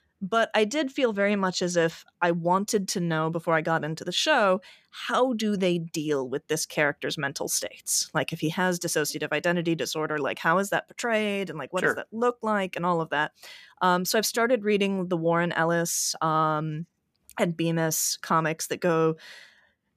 but i did feel very much as if i wanted to know before i got into the show how do they deal with this character's mental states like if he has dissociative identity disorder like how is that portrayed and like what sure. does that look like and all of that um, so i've started reading the warren ellis um, and beamis comics that go